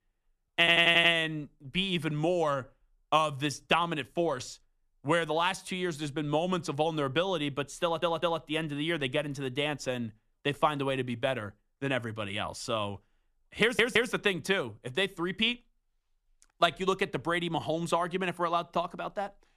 and be even more of this dominant force where the last two years there's been moments of vulnerability, but still at the end of the year they get into the dance and they find a way to be better than everybody else. So here's the thing too. If they three-peat, like you look at the Brady Mahomes argument, if we're allowed to talk about that,